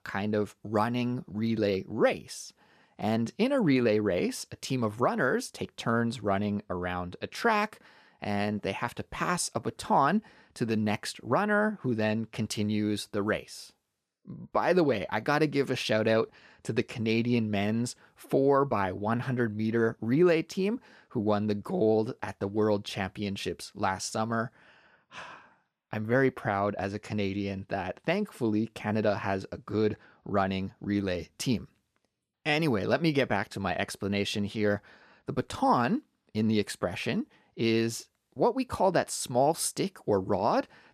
kind of running relay race. And in a relay race, a team of runners take turns running around a track, and they have to pass a baton to the next runner who then continues the race. By the way, I got to give a shout out to the Canadian men's 4x100 meter relay team who won the gold at the World Championships last summer. I'm very proud as a Canadian that thankfully Canada has a good running relay team. Anyway, let me get back to my explanation here. The baton in the expression is what we call that small stick or rod